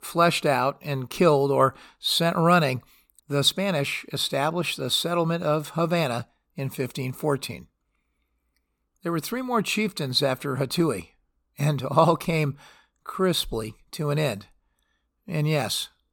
fleshed out and killed or sent running, the Spanish established the settlement of Havana in 1514. There were three more chieftains after Hatui, and all came crisply to an end. And yes,